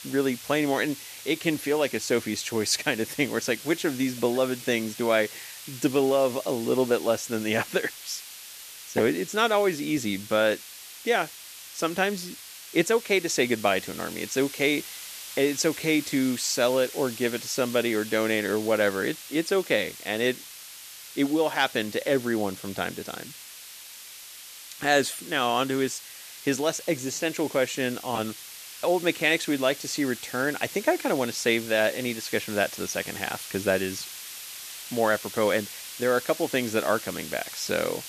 really play anymore? And it can feel like a Sophie's Choice kind of thing, where it's like, which of these beloved things do I love a little bit less than the others? So it's not always easy, but yeah, sometimes it's okay to say goodbye to an army. It's okay. It's okay to sell it or give it to somebody or donate or whatever. It it's okay, and it it will happen to everyone from time to time. As now onto his. His less existential question on old mechanics we'd like to see return. I think I kinda wanna save that any discussion of that to the second half, because that is more apropos and there are a couple things that are coming back, so